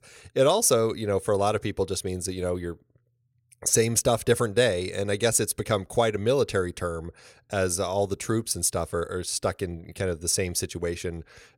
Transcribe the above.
it also you know for a lot of people just means that you know you're same stuff different day and i guess it's become quite a military term as all the troops and stuff are, are stuck in kind of the same situation